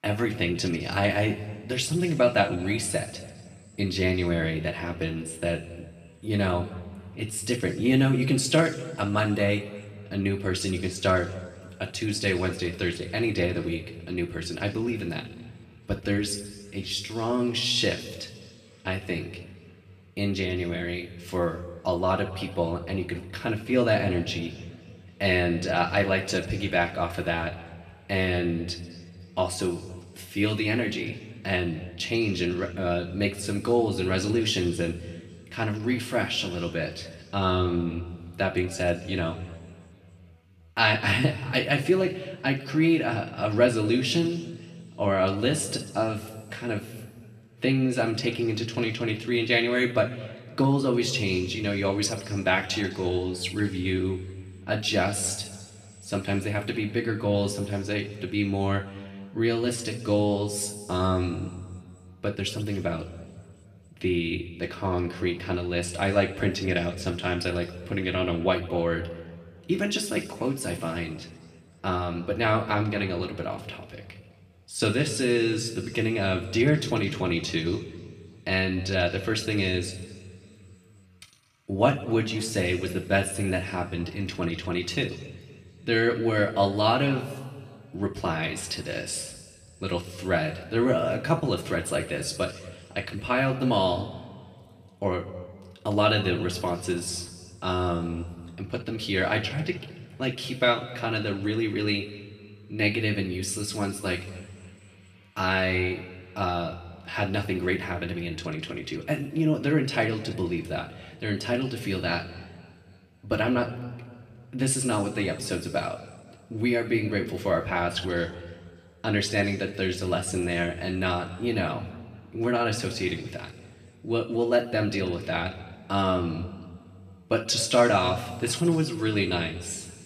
everything to me i i there's something about that reset in January that happens that, you know, it's different. You know, you can start a Monday, a new person. You can start a Tuesday, Wednesday, Thursday, any day of the week, a new person. I believe in that. But there's a strong shift, I think, in January for a lot of people. And you can kind of feel that energy. And uh, I like to piggyback off of that and also feel the energy. And change and uh, make some goals and resolutions and kind of refresh a little bit. Um, that being said, you know, I I I feel like I create a, a resolution or a list of kind of things I'm taking into 2023 in January. But goals always change. You know, you always have to come back to your goals, review, adjust. Sometimes they have to be bigger goals. Sometimes they have to be more realistic goals um but there's something about the the concrete kind of list i like printing it out sometimes i like putting it on a whiteboard even just like quotes i find um, but now i'm getting a little bit off topic so this is the beginning of dear 2022 and uh, the first thing is what would you say was the best thing that happened in 2022 there were a lot of replies to this little thread there were a couple of threads like this but i compiled them all or a lot of the responses um and put them here i tried to like keep out kind of the really really negative and useless ones like i uh had nothing great happen to me in 2022 and you know they're entitled to believe that they're entitled to feel that but i'm not this is not what the episodes about we are being grateful for our past. We're understanding that there's a lesson there and not, you know, we're not associating with that. We'll, we'll let them deal with that. Um, but to start off, this one was really nice.